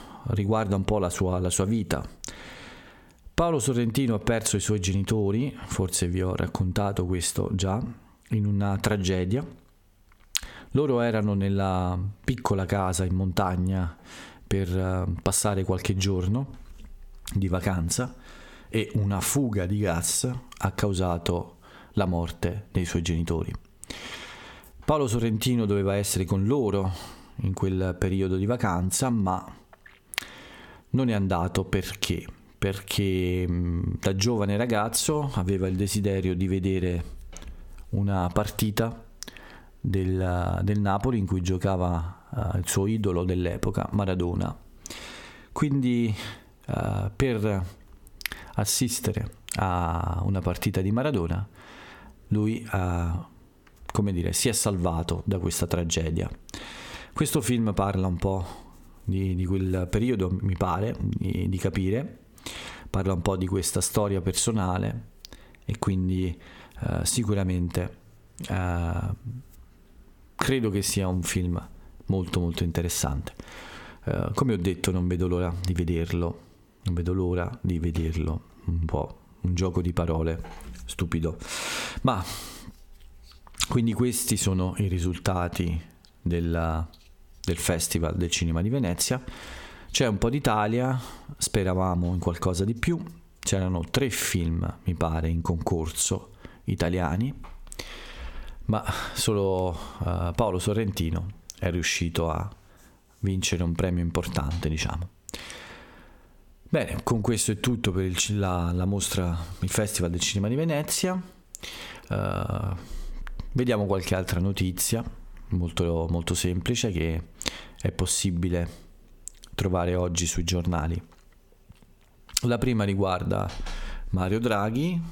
riguarda un po' la sua, la sua vita. Paolo Sorrentino ha perso i suoi genitori, forse vi ho raccontato questo già, in una tragedia. Loro erano nella piccola casa in montagna, per passare qualche giorno di vacanza e una fuga di gas ha causato la morte dei suoi genitori. Paolo Sorrentino doveva essere con loro in quel periodo di vacanza, ma non è andato perché, perché da giovane ragazzo aveva il desiderio di vedere una partita del, del Napoli in cui giocava Uh, il suo idolo dell'epoca, Maradona. Quindi uh, per assistere a una partita di Maradona, lui, uh, come dire, si è salvato da questa tragedia. Questo film parla un po' di, di quel periodo, mi pare di, di capire, parla un po' di questa storia personale e quindi uh, sicuramente uh, credo che sia un film molto molto interessante uh, come ho detto non vedo l'ora di vederlo non vedo l'ora di vederlo un po un gioco di parole stupido ma quindi questi sono i risultati della, del festival del cinema di venezia c'è un po' d'italia speravamo in qualcosa di più c'erano tre film mi pare in concorso italiani ma solo uh, paolo sorrentino è riuscito a vincere un premio importante diciamo bene con questo è tutto per il, la, la mostra il festival del cinema di venezia uh, vediamo qualche altra notizia molto molto semplice che è possibile trovare oggi sui giornali la prima riguarda mario draghi